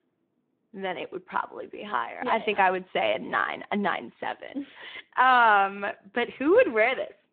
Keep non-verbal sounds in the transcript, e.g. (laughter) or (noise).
then it would probably be higher. Yeah, I think yeah. I would say a nine a nine seven. (laughs) um, but who would wear this?